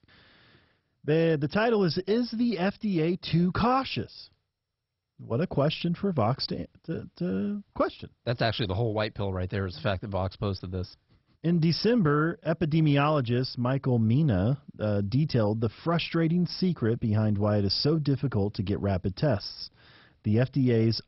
the, the title is is the fda too cautious what a question for vox to, to, to question that's actually the whole white pill right there is the fact that vox posted this in december epidemiologist michael mina uh, detailed the frustrating secret behind why it is so difficult to get rapid tests the FDA's